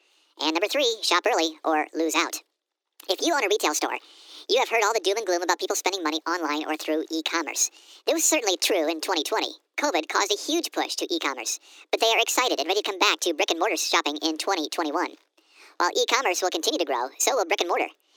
And number three, shop early or lose out. If you own a retail store, you have heard all the doom and gloom about people spending money online or through e commerce. This was certainly true in 2020. COVID caused a huge push to e commerce, but they are excited and ready to come back to brick and mortar shopping in 2021. While e commerce will continue to grow, so will brick and mortar.